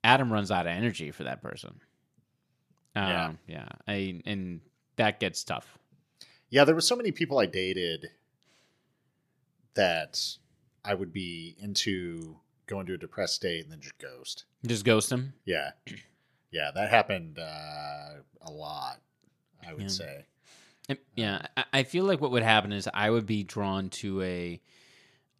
Adam runs out of energy for that person. Yeah, uh, yeah, I, and that gets tough. Yeah, there were so many people I dated that I would be into going to a depressed state and then just ghost, just ghost them. Yeah, yeah, that happened uh, a lot. I would yeah. say. And, yeah, I feel like what would happen is I would be drawn to a